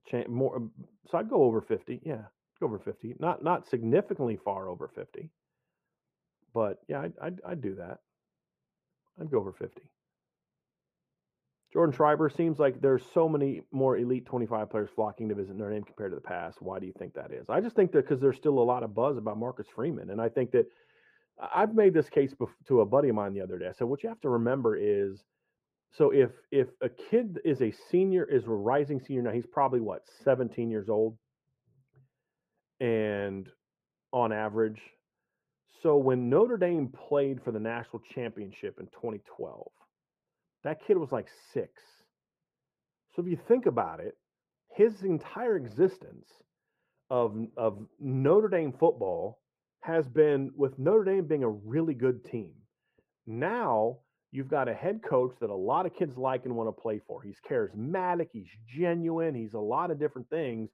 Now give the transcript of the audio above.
More so, I'd go over fifty. Yeah, I'd go over fifty. Not not significantly far over fifty, but yeah, I'd, I'd I'd do that. I'd go over fifty. Jordan Schreiber seems like there's so many more elite twenty five players flocking to visit in their name compared to the past. Why do you think that is? I just think that because there's still a lot of buzz about Marcus Freeman, and I think that I've made this case bef- to a buddy of mine the other day. I said, what you have to remember is so if if a kid is a senior is a rising senior, now he's probably what seventeen years old, and on average. So when Notre Dame played for the national championship in 2012, that kid was like six. So if you think about it, his entire existence of, of Notre Dame football has been with Notre Dame being a really good team now, you've got a head coach that a lot of kids like and want to play for he's charismatic he's genuine he's a lot of different things